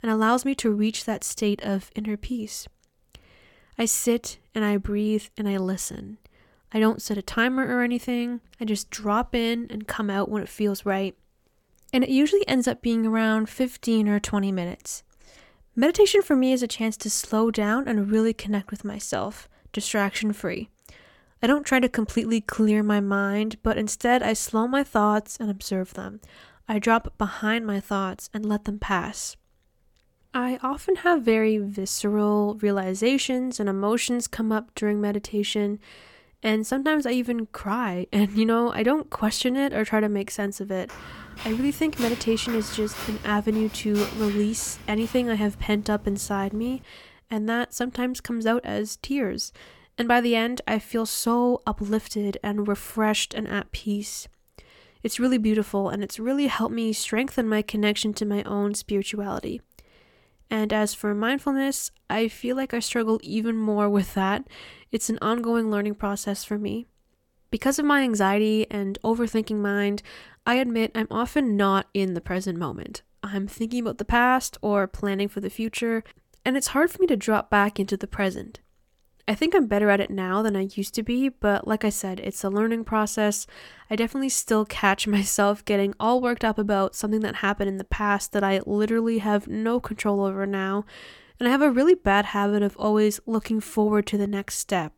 and allows me to reach that state of inner peace. I sit and I breathe and I listen. I don't set a timer or anything. I just drop in and come out when it feels right. And it usually ends up being around 15 or 20 minutes. Meditation for me is a chance to slow down and really connect with myself. Distraction free. I don't try to completely clear my mind, but instead I slow my thoughts and observe them. I drop behind my thoughts and let them pass. I often have very visceral realizations and emotions come up during meditation, and sometimes I even cry. And you know, I don't question it or try to make sense of it. I really think meditation is just an avenue to release anything I have pent up inside me. And that sometimes comes out as tears. And by the end, I feel so uplifted and refreshed and at peace. It's really beautiful, and it's really helped me strengthen my connection to my own spirituality. And as for mindfulness, I feel like I struggle even more with that. It's an ongoing learning process for me. Because of my anxiety and overthinking mind, I admit I'm often not in the present moment. I'm thinking about the past or planning for the future. And it's hard for me to drop back into the present. I think I'm better at it now than I used to be, but like I said, it's a learning process. I definitely still catch myself getting all worked up about something that happened in the past that I literally have no control over now, and I have a really bad habit of always looking forward to the next step,